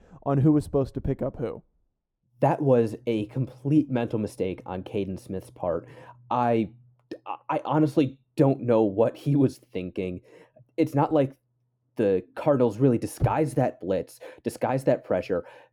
on who was supposed to pick up who. That was a complete mental mistake on Caden Smith's part. I, I honestly don't know what he was thinking. It's not like. The Cardinals really disguised that blitz, disguised that pressure.